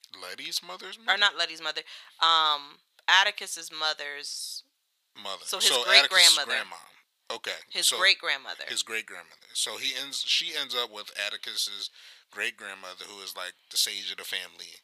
Letty's mother's mother? or not Letty's mother, um, Atticus's mother's mother. So his so great grandmother, okay, his so great grandmother, his great grandmother. So he ends, she ends up with Atticus's great grandmother, who is like the sage of the family,